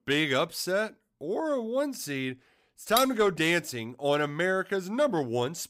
big upset or a one seed it's time to go dancing on america's number one